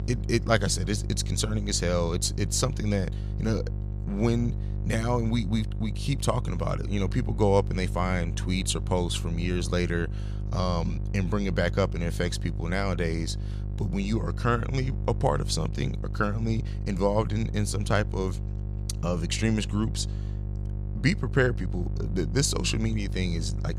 it, it, like I said, it's, it's concerning as hell. It's, it's something that you know when now and we we we keep talking about it. You know, people go up and they find tweets or posts from years later um, and bring it back up and it affects people nowadays. But when you are currently a part of something or currently involved in, in some type of of extremist groups, be prepared, people. This social media thing is